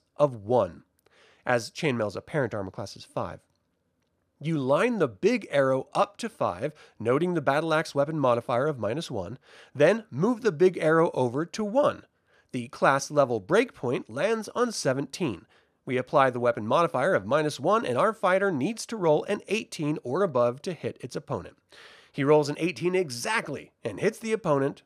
of 1, as chainmail's apparent armor class is 5. You line the big arrow up to 5, noting the battleaxe weapon modifier of -1, then move the big arrow over to 1. The class level breakpoint lands on 17. We apply the weapon modifier of -1 and our fighter needs to roll an 18 or above to hit its opponent he rolls an 18 exactly and hits the opponent